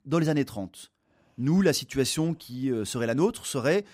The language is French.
dans les années 30. Nous, la situation qui serait la nôtre serait